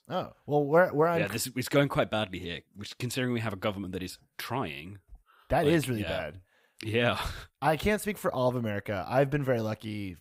Oh, well, we're Yeah, this is, it's going quite badly here, Which considering we have a government that is trying. That like, is really yeah. bad. Yeah, I can't speak for all of America. I've been very lucky,